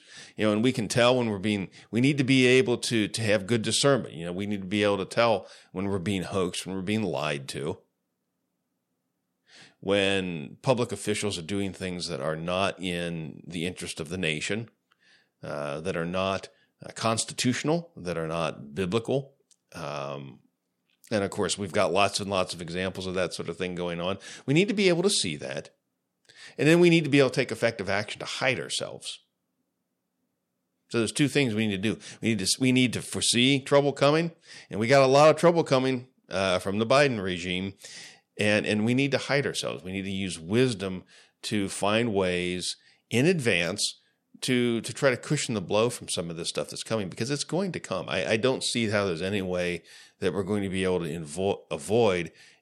you know, and we can tell when we're being, we need to be able to, to have good discernment. You know, we need to be able to tell when we're being hoaxed, when we're being lied to, when public officials are doing things that are not in the interest of the nation, uh, that are not constitutional, that are not biblical. Um, and of course, we've got lots and lots of examples of that sort of thing going on. We need to be able to see that, and then we need to be able to take effective action to hide ourselves. So there's two things we need to do: we need to we need to foresee trouble coming, and we got a lot of trouble coming uh, from the Biden regime, and and we need to hide ourselves. We need to use wisdom to find ways in advance to to try to cushion the blow from some of this stuff that's coming because it's going to come. I, I don't see how there's any way. That we're going to be able to invo- avoid